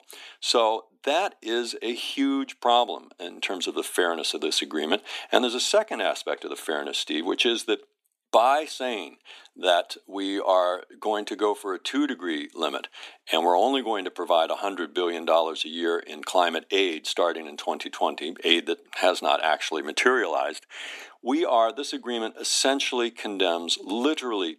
So that is a huge problem in terms of the fairness of this agreement. And there's a second aspect of the fairness, Steve, which is that. By saying that we are going to go for a two degree limit and we're only going to provide $100 billion a year in climate aid starting in 2020, aid that has not actually materialized, we are, this agreement essentially condemns literally